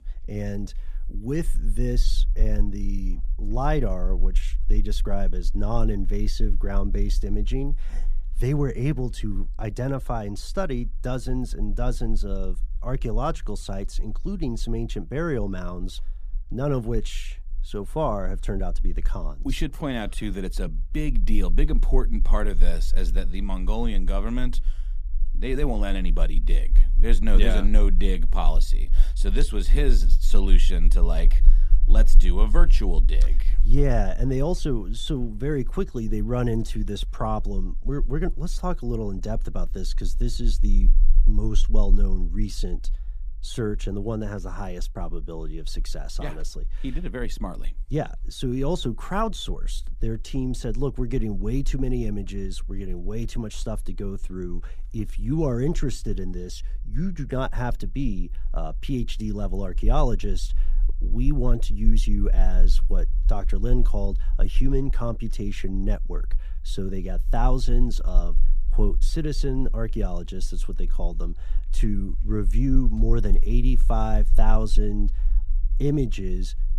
and with this and the lidar which they describe as non-invasive ground-based imaging, they were able to identify and study dozens and dozens of archaeological sites including some ancient burial mounds, none of which so far have turned out to be the cons. We should point out too that it's a big deal. Big important part of this is that the Mongolian government, they they won't let anybody dig. There's no there's a no-dig policy. So this was his solution to like let's do a virtual dig. Yeah. And they also so very quickly they run into this problem. We're we're gonna let's talk a little in depth about this, because this is the most well-known recent Search and the one that has the highest probability of success, yeah, honestly. He did it very smartly. Yeah. So he also crowdsourced. Their team said, Look, we're getting way too many images. We're getting way too much stuff to go through. If you are interested in this, you do not have to be a PhD level archaeologist. We want to use you as what Dr. Lin called a human computation network. So they got thousands of. Quote citizen archaeologists, that's what they called them, to review more than 85,000 images